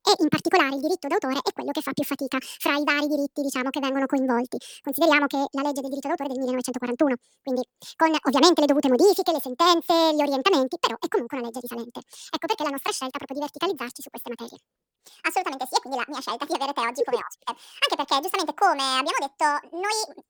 e in particolare il diritto d'autore è quello che fa più fatica fra i vari diritti diciamo, che vengono coinvolti. Consideriamo che la legge del diritto d'autore è del 1941, quindi con ovviamente le dovute modifiche, le sentenze, gli orientamenti, però è comunque una legge risalente. Ecco perché la nostra scelta è proprio di verticalizzarci su queste materie. Assolutamente sì, e quindi la mia scelta di avere te oggi come ospite. Anche perché giustamente, come abbiamo detto, noi.